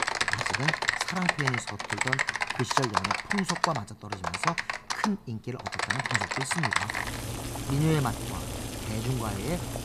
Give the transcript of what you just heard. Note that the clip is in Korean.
아직은 사랑 표현이 서툴던 그 시절 연애 풍속과 맞아 떨어지면서 큰 인기를 얻었다는 분석도 있습니다. 민요의 맛과 대중과의